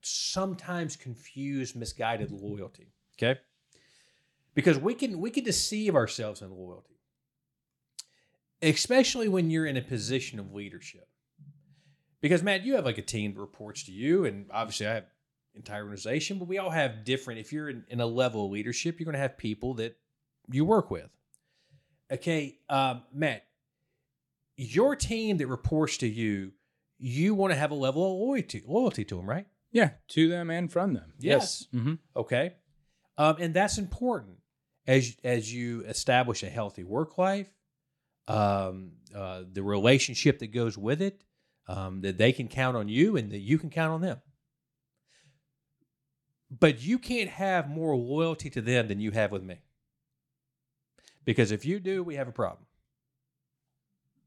sometimes confused, misguided loyalty. Okay. Because we can we can deceive ourselves in loyalty. Especially when you're in a position of leadership. Because Matt, you have like a team that reports to you, and obviously I have entire organization, but we all have different if you're in, in a level of leadership, you're gonna have people that you work with. Okay. Uh, Matt, your team that reports to you. You want to have a level of loyalty, loyalty to them, right? Yeah, to them and from them. Yes. yes. Mm-hmm. Okay. Um, and that's important as, as you establish a healthy work life, um, uh, the relationship that goes with it, um, that they can count on you and that you can count on them. But you can't have more loyalty to them than you have with me. Because if you do, we have a problem.